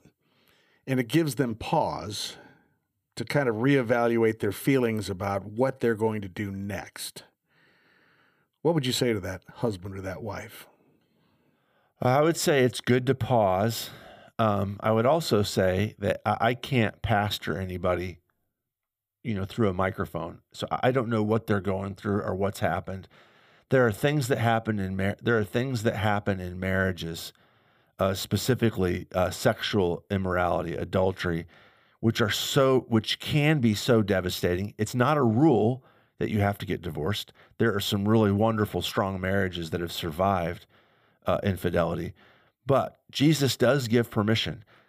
And it gives them pause to kind of reevaluate their feelings about what they're going to do next. What would you say to that husband or that wife? I would say it's good to pause. Um, I would also say that I can't pastor anybody. You know, through a microphone. So I don't know what they're going through or what's happened. There are things that happen in mar- there are things that happen in marriages, uh, specifically uh, sexual immorality, adultery, which are so which can be so devastating. It's not a rule that you have to get divorced. There are some really wonderful, strong marriages that have survived uh, infidelity. But Jesus does give permission,